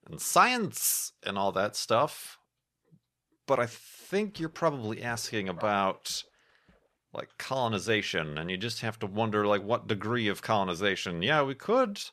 and science and all that stuff. But I think you're probably asking about like colonization and you just have to wonder like what degree of colonization. Yeah, we could.